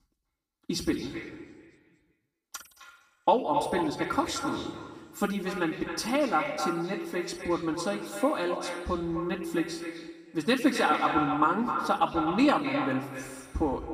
i spillene. Og om spillene skal koste noget. Fordi hvis man betaler til Netflix, burde man så ikke få alt på Netflix. Hvis Netflix er et abonnement, så abonnerer man vel på